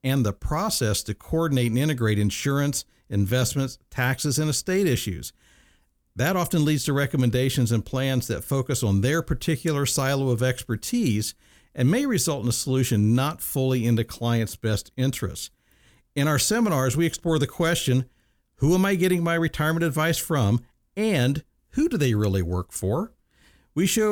and the process to coordinate and integrate insurance, investments, taxes, and estate issues. That often leads to recommendations and plans that focus on their particular silo of expertise and may result in a solution not fully in the client's best interests. In our seminars, we explore the question who am I getting my retirement advice from and who do they really work for? We